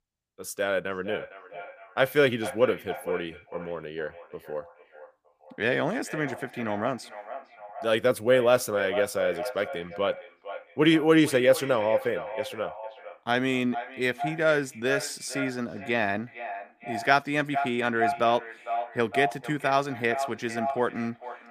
a stat I never knew. I feel like he just would have hit 40 or more in a year before. Yeah, he only has 315 home runs. Like, that's way less than I guess I was expecting. But what do you, what do you say? Yes or no? Hall of Fame. Yes or no? I mean, if he does this season again, he's got the MVP under his belt. He'll get to 2,000 hits, which is important.